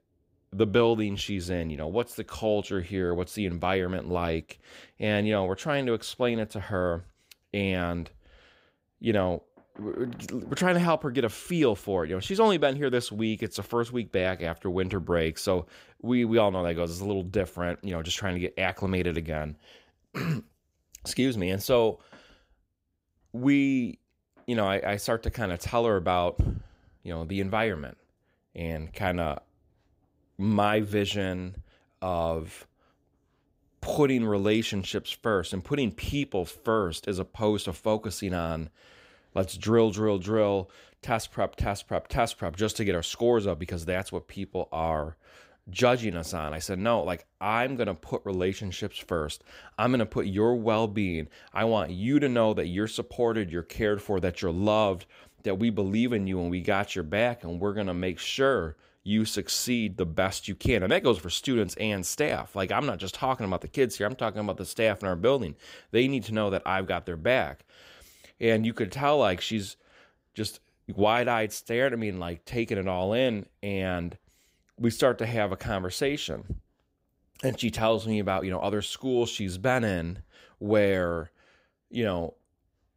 the building she's in. You know, what's the culture here? What's the environment like? And you know, we're trying to explain it to her, and you know, we're, we're trying to help her get a feel for it. You know, she's only been here this week. It's the first week back after winter break, so we we all know that goes a little different. You know, just trying to get acclimated again. Excuse me. And so we, you know, I I start to kind of tell her about, you know, the environment and kind of my vision of putting relationships first and putting people first as opposed to focusing on let's drill, drill, drill, test prep, test prep, test prep just to get our scores up because that's what people are judging us on. I said, no, like I'm gonna put relationships first. I'm gonna put your well being. I want you to know that you're supported, you're cared for, that you're loved, that we believe in you and we got your back and we're gonna make sure you succeed the best you can. And that goes for students and staff. Like I'm not just talking about the kids here. I'm talking about the staff in our building. They need to know that I've got their back. And you could tell like she's just wide-eyed staring at me and like taking it all in and we start to have a conversation and she tells me about you know other schools she's been in where you know